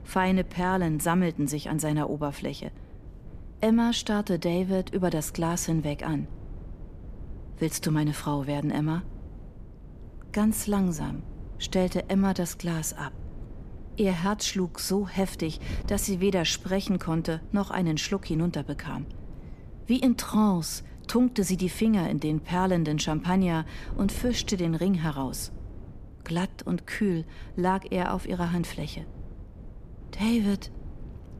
Feine Perlen sammelten sich an seiner Oberfläche. Emma starrte David über das Glas hinweg an. Willst du meine Frau werden, Emma? Ganz langsam stellte Emma das Glas ab. Ihr Herz schlug so heftig, dass sie weder sprechen konnte noch einen Schluck hinunterbekam. Wie in Trance tunkte sie die Finger in den perlenden Champagner und fischte den Ring heraus. Glatt und kühl lag er auf ihrer Handfläche. David